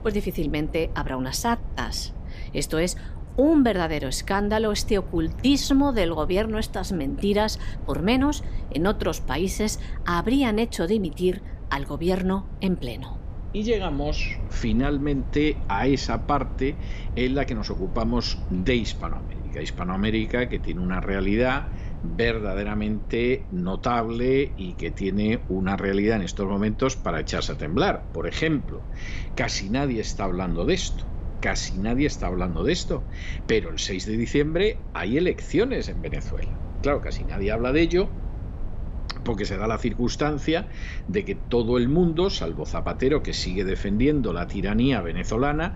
pues difícilmente habrá unas actas. Esto es... Un verdadero escándalo, este ocultismo del gobierno, estas mentiras, por menos en otros países, habrían hecho dimitir al gobierno en pleno. Y llegamos finalmente a esa parte en la que nos ocupamos de Hispanoamérica. Hispanoamérica que tiene una realidad verdaderamente notable y que tiene una realidad en estos momentos para echarse a temblar. Por ejemplo, casi nadie está hablando de esto. Casi nadie está hablando de esto, pero el 6 de diciembre hay elecciones en Venezuela. Claro, casi nadie habla de ello porque se da la circunstancia de que todo el mundo, salvo Zapatero, que sigue defendiendo la tiranía venezolana,